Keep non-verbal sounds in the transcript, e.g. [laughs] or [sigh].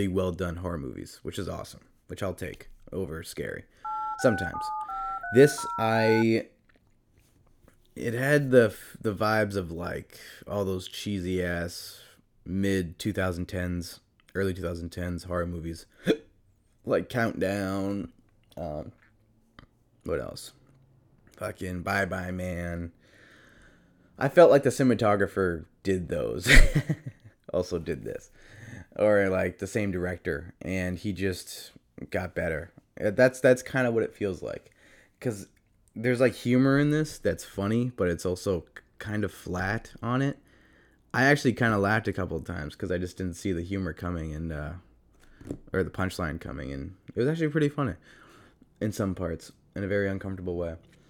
well done horror movies which is awesome which i'll take over scary sometimes this i it had the the vibes of like all those cheesy ass mid 2010s early 2010s horror movies [laughs] like countdown um, what else fucking bye bye man I felt like the cinematographer did those, [laughs] also did this, or like the same director, and he just got better. That's that's kind of what it feels like, because there's like humor in this that's funny, but it's also kind of flat on it. I actually kind of laughed a couple of times because I just didn't see the humor coming and uh, or the punchline coming, and it was actually pretty funny in some parts in a very uncomfortable way.